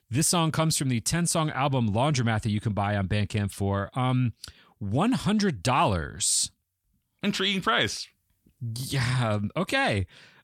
This song comes from the 10 song album Laundromat that you can buy on Bandcamp for um, $100. Intriguing price. Yeah, okay.